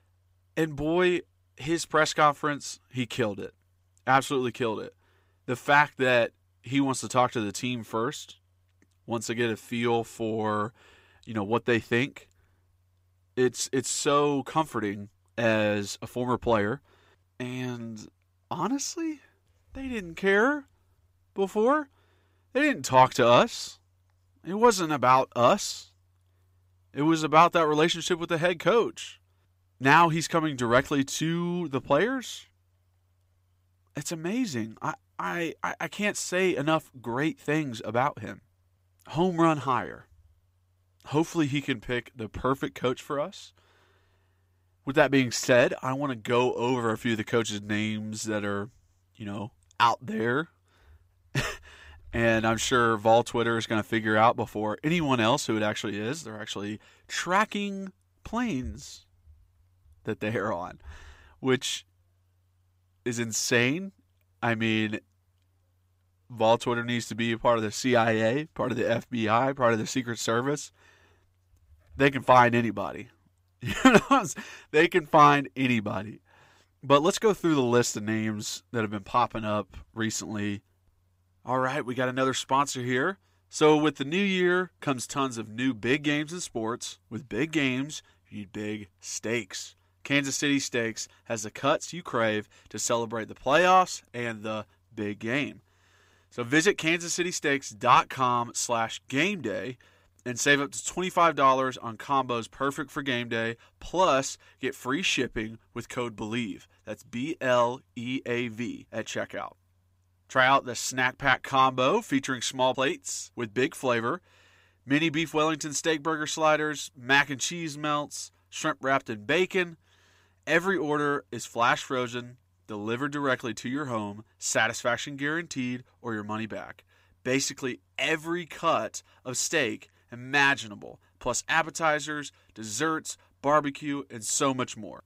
And boy, his press conference, he killed it. Absolutely killed it. The fact that he wants to talk to the team first, wants to get a feel for, you know, what they think. It's it's so comforting as a former player and honestly, they didn't care before. they didn't talk to us. it wasn't about us. it was about that relationship with the head coach. now he's coming directly to the players. it's amazing. i, I, I can't say enough great things about him. home run higher. hopefully he can pick the perfect coach for us. With that being said, I want to go over a few of the coaches' names that are, you know, out there, and I'm sure Vol Twitter is going to figure out before anyone else who it actually is. They're actually tracking planes that they're on, which is insane. I mean, Vol Twitter needs to be a part of the CIA, part of the FBI, part of the Secret Service. They can find anybody. You know, they can find anybody. But let's go through the list of names that have been popping up recently. All right, we got another sponsor here. So with the new year comes tons of new big games and sports. With big games, you need big stakes. Kansas City Stakes has the cuts you crave to celebrate the playoffs and the big game. So visit kansascitystakes.com slash day. And save up to $25 on combos perfect for game day. Plus, get free shipping with code BELIEVE. That's B L E A V at checkout. Try out the Snack Pack Combo featuring small plates with big flavor, mini beef Wellington steak burger sliders, mac and cheese melts, shrimp wrapped in bacon. Every order is flash frozen, delivered directly to your home, satisfaction guaranteed, or your money back. Basically, every cut of steak imaginable, plus appetizers, desserts, barbecue, and so much more.